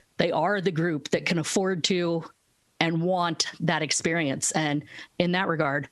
they are the group that can afford to and want that experience and in that regard